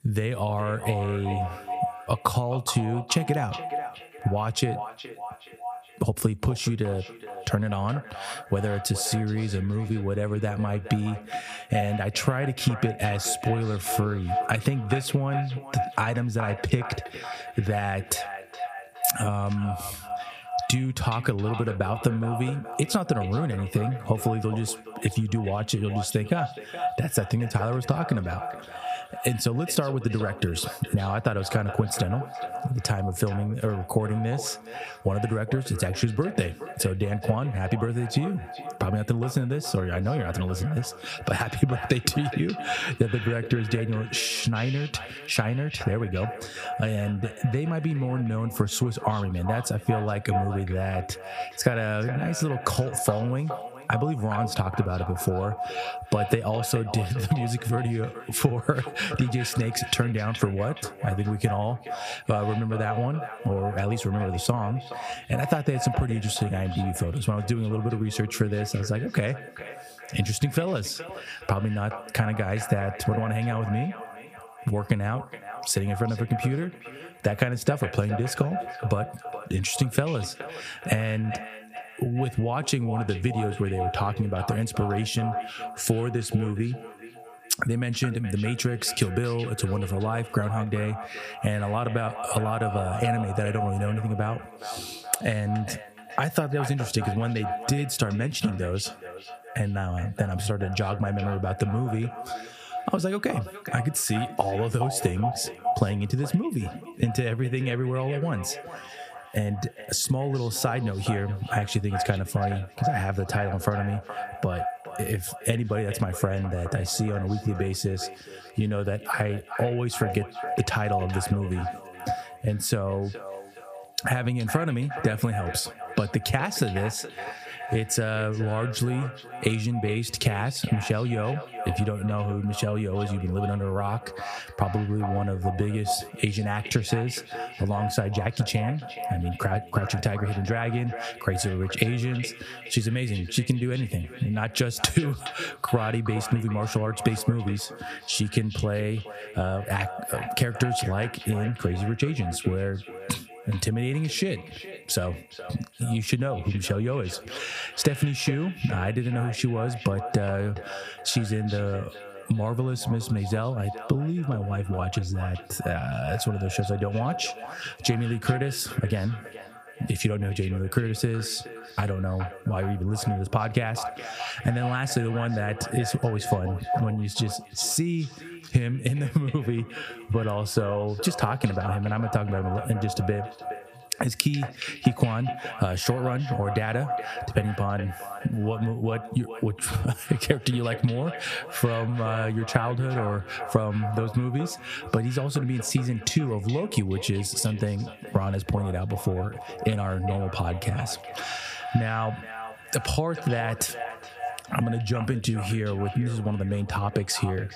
they are a, a call to check it out watch it hopefully push you to turn it on, whether it's a series, a movie, whatever that might be. And I try to keep it as spoiler free. I think this one, the items that I picked that um do talk a little bit about the movie, it's not gonna ruin anything. Hopefully they'll just if you do watch it, you'll just think, ah, that's that thing that Tyler was talking about. And so let's start with the directors. Now I thought it was kind of coincidental at the time of filming or recording this. One of the directors—it's actually his birthday. So Dan Kwan, happy birthday to you! Probably not going to listen to this, or I know you're not going to listen to this. But happy birthday to you. The other director is Daniel Schneidert. Schneidert, there we go. And they might be more known for Swiss Army Man. That's—I feel like—a movie that it's got a nice little cult following. I believe Ron's talked about it before. But they also did the music video for DJ Snake's "Turn Down for What." I think we can all. Uh, remember that one, or at least remember the song. And I thought they had some pretty interesting IMDb photos. When I was doing a little bit of research for this, I was like, okay, interesting fellas. Probably not kind of guys that would want to hang out with me, working out, sitting in front of a computer, that kind of stuff, or playing disc golf, but interesting fellas. And with watching one of the videos where they were talking about their inspiration for this movie, they mentioned The Matrix, Kill Bill, It's a Wonderful Life, Groundhog Day. And a lot about a lot of uh, anime that I don't really know anything about, and I thought that was interesting because when they did start mentioning those, and now uh, then I'm starting to jog my memory about the movie, I was like, okay, I could see all of those things playing into this movie, into everything, everywhere, all at once. And a small little side note here, I actually think it's kind of funny because I have the title in front of me, but if anybody that's my friend that I see on a weekly basis, you know, that I always forget. The title of this movie. And so having it in front of me definitely helps. But the cast of this, it's a largely Asian-based cast. Michelle Yeoh, if you don't know who Michelle Yeoh is, you've been living under a rock, probably one of the biggest Asian actresses alongside Jackie Chan. I mean, Crouching Tiger, Hidden Dragon, Crazy Rich Asians. She's amazing. She can do anything, and not just do karate-based movie, martial arts-based movies. She can play uh, act, uh, characters like in Crazy Rich Agents, where intimidating as shit. So you should know who Michelle Yeoh is. Stephanie Shu, I didn't know who she was, but uh, she's in the Marvelous Miss Maisel. I believe my wife watches that. Uh, it's one of those shows I don't watch. Jamie Lee Curtis, again, if you don't know who Jamie Lee Curtis is, I don't know why you're even listening to this podcast. And then lastly, the one that is always fun when you just see. Him in the movie, but also just talking about him, and I'm gonna talk about him in just a bit. His key, He quan, uh short run, or Data, depending upon what what your what character you like more from uh, your childhood or from those movies. But he's also going to be in season two of Loki, which is something Ron has pointed out before in our normal podcast. Now, the part that I'm gonna jump into here with and this is one of the main topics here